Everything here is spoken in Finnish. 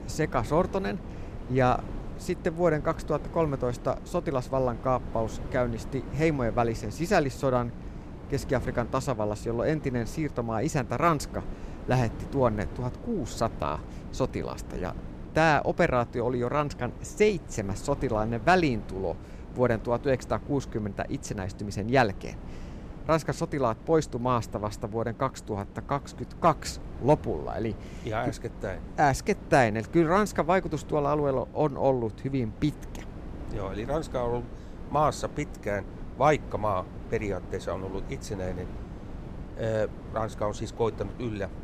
sekasortonen. Ja sitten vuoden 2013 sotilasvallan kaappaus käynnisti Heimojen välisen sisällissodan Keski-Afrikan tasavallassa, jolloin entinen siirtomaa isäntä Ranska lähetti tuonne 1600 sotilasta ja Tämä operaatio oli jo Ranskan seitsemäs sotilainen väliintulo vuoden 1960 itsenäistymisen jälkeen. Ranskan sotilaat poistu maasta vasta vuoden 2022 lopulla. Eli Ihan ky- äskettäin. Äskettäin. Eli kyllä Ranskan vaikutus tuolla alueella on ollut hyvin pitkä. Joo, eli Ranska on ollut maassa pitkään, vaikka maa periaatteessa on ollut itsenäinen. Ö, Ranska on siis koittanut